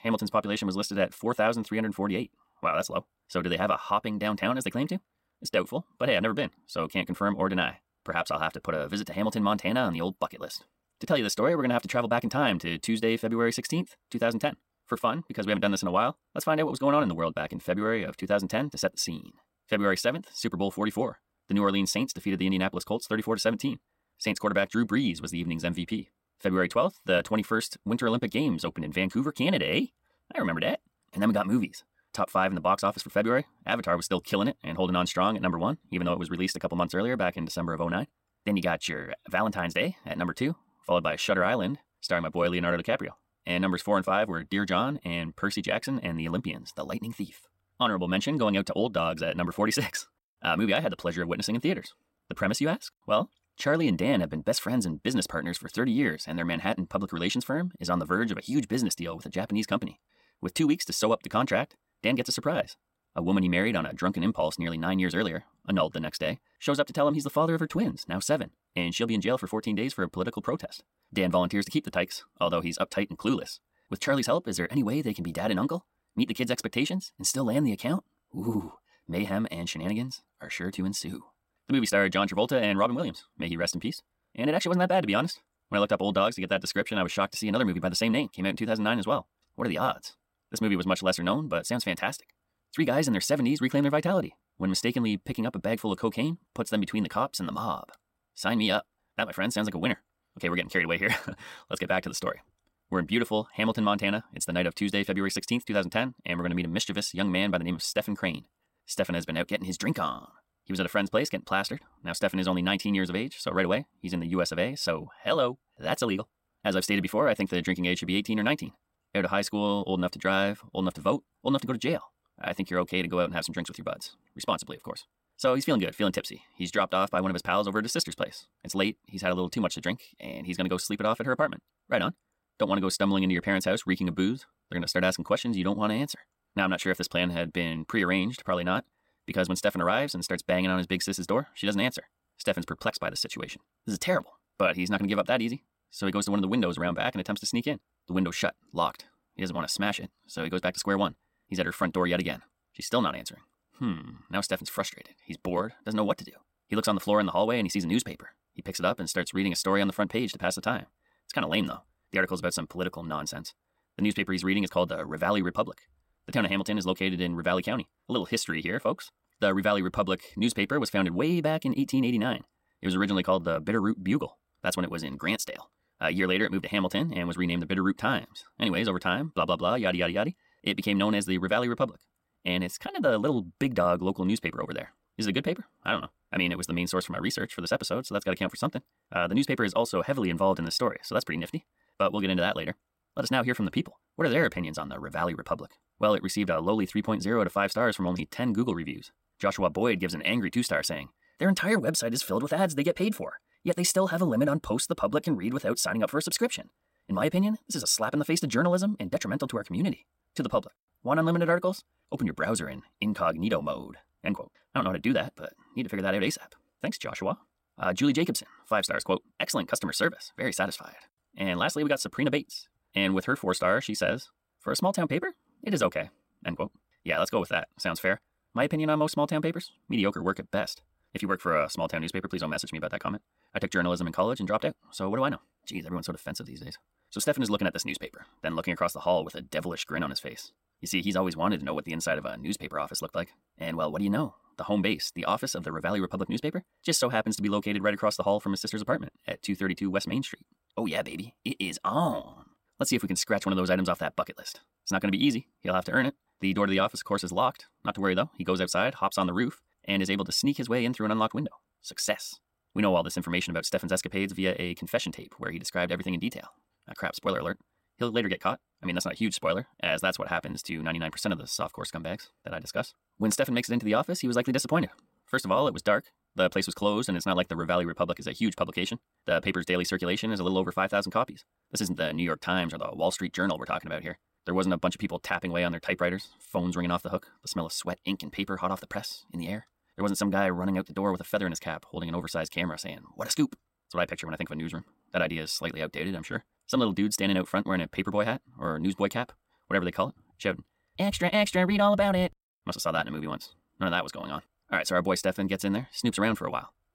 Hamilton's population was listed at 4,348. Wow, that's low. So do they have a hopping downtown as they claim to? It's doubtful, but hey, I've never been, so can't confirm or deny. Perhaps I'll have to put a visit to Hamilton, Montana on the old bucket list. To tell you this story, we're gonna have to travel back in time to Tuesday, February 16th, 2010. For fun, because we haven't done this in a while, let's find out what was going on in the world back in February of 2010 to set the scene. February 7th, Super Bowl 44. The New Orleans Saints defeated the Indianapolis Colts 34-17. Saints quarterback Drew Brees was the evening's MVP. February 12th, the 21st Winter Olympic Games opened in Vancouver, Canada, eh? I remember that. And then we got movies. Top five in the box office for February. Avatar was still killing it and holding on strong at number one, even though it was released a couple months earlier back in December of 09. Then you got your Valentine's Day at number 2, followed by Shutter Island starring my boy Leonardo DiCaprio. And numbers 4 and 5 were Dear John and Percy Jackson and the Olympians: The Lightning Thief. Honorable mention going out to Old Dogs at number 46. A movie I had the pleasure of witnessing in theaters. The premise, you ask? Well, Charlie and Dan have been best friends and business partners for thirty years, and their Manhattan public relations firm is on the verge of a huge business deal with a Japanese company. With two weeks to sew up the contract, Dan gets a surprise. A woman he married on a drunken impulse nearly nine years earlier, annulled the next day, shows up to tell him he's the father of her twins, now seven, and she'll be in jail for fourteen days for a political protest. Dan volunteers to keep the tykes, although he's uptight and clueless. With Charlie's help, is there any way they can be dad and uncle, meet the kids' expectations, and still land the account? Ooh, mayhem and shenanigans are sure to ensue. The movie starred John Travolta and Robin Williams. May he rest in peace. And it actually wasn't that bad, to be honest. When I looked up Old Dogs to get that description, I was shocked to see another movie by the same name came out in 2009 as well. What are the odds? This movie was much lesser known, but sounds fantastic. Three guys in their 70s reclaim their vitality when mistakenly picking up a bag full of cocaine puts them between the cops and the mob. Sign me up. That, my friend, sounds like a winner. Okay, we're getting carried away here. Let's get back to the story. We're in beautiful Hamilton, Montana. It's the night of Tuesday, February 16th, 2010. And we're going to meet a mischievous young man by the name of Stephen Crane. Stephen has been out getting his drink on. He was at a friend's place getting plastered. Now, Stephen is only 19 years of age, so right away, he's in the US of A, so hello, that's illegal. As I've stated before, I think the drinking age should be 18 or 19. Out of high school, old enough to drive, old enough to vote, old enough to go to jail. I think you're okay to go out and have some drinks with your buds. Responsibly, of course. So he's feeling good, feeling tipsy. He's dropped off by one of his pals over at his sister's place. It's late, he's had a little too much to drink, and he's gonna go sleep it off at her apartment. Right on. Don't wanna go stumbling into your parents' house reeking of booze. They're gonna start asking questions you don't wanna answer. Now, I'm not sure if this plan had been prearranged, probably not. Because when Stefan arrives and starts banging on his big sis's door, she doesn't answer. Stefan's perplexed by the situation. This is terrible, but he's not going to give up that easy. So he goes to one of the windows around back and attempts to sneak in. The window's shut, locked. He doesn't want to smash it, so he goes back to square one. He's at her front door yet again. She's still not answering. Hmm, now Stefan's frustrated. He's bored, doesn't know what to do. He looks on the floor in the hallway and he sees a newspaper. He picks it up and starts reading a story on the front page to pass the time. It's kind of lame, though. The article is about some political nonsense. The newspaper he's reading is called the Revalley Republic. The town of Hamilton is located in Revalley County. A little history here, folks. The Revalley Republic newspaper was founded way back in 1889. It was originally called the Bitterroot Bugle. That's when it was in Grantsdale a year later it moved to hamilton and was renamed the bitterroot times anyways over time blah blah blah yada yada yada it became known as the rivale republic and it's kind of the little big dog local newspaper over there is it a good paper i don't know i mean it was the main source for my research for this episode so that's gotta count for something uh, the newspaper is also heavily involved in this story so that's pretty nifty but we'll get into that later let us now hear from the people. What are their opinions on the Revali Republic? Well, it received a lowly 3.0 out of 5 stars from only 10 Google reviews. Joshua Boyd gives an angry 2 star saying, Their entire website is filled with ads they get paid for. Yet they still have a limit on posts the public can read without signing up for a subscription. In my opinion, this is a slap in the face to journalism and detrimental to our community. To the public. Want unlimited articles? Open your browser in incognito mode. End quote. I don't know how to do that, but need to figure that out ASAP. Thanks, Joshua. Uh, Julie Jacobson, five stars, quote, excellent customer service. Very satisfied. And lastly, we got Sabrina Bates. And with her four star, she says For a small town paper, it is okay. End quote. Yeah, let's go with that. Sounds fair. My opinion on most small town papers? Mediocre work at best. If you work for a small town newspaper, please don't message me about that comment. I took journalism in college and dropped out, so what do I know? Geez, everyone's so defensive these days. So Stefan is looking at this newspaper, then looking across the hall with a devilish grin on his face. You see, he's always wanted to know what the inside of a newspaper office looked like. And well, what do you know? The home base, the office of the Ravalli Republic newspaper? Just so happens to be located right across the hall from his sister's apartment at 232 West Main Street. Oh, yeah, baby, it is on. Let's see if we can scratch one of those items off that bucket list. It's not going to be easy. He'll have to earn it. The door to the office, of course, is locked. Not to worry though, he goes outside, hops on the roof, and is able to sneak his way in through an unlocked window. Success. We know all this information about Stefan's escapades via a confession tape where he described everything in detail. A crap spoiler alert. He'll later get caught. I mean, that's not a huge spoiler, as that's what happens to 99% of the softcore scumbags that I discuss. When Stefan makes it into the office, he was likely disappointed. First of all, it was dark, the place was closed, and it's not like the Revali Republic is a huge publication. The paper's daily circulation is a little over 5,000 copies. This isn't the New York Times or the Wall Street Journal we're talking about here. There wasn't a bunch of people tapping away on their typewriters, phones ringing off the hook, the smell of sweat, ink, and paper hot off the press, in the air. There wasn't some guy running out the door with a feather in his cap, holding an oversized camera, saying, What a scoop! That's what I picture when I think of a newsroom. That idea is slightly outdated, I'm sure some little dude standing out front wearing a paperboy hat or a newsboy cap whatever they call it shouting extra extra read all about it. must have saw that in a movie once none of that was going on all right so our boy stefan gets in there snoops around for a while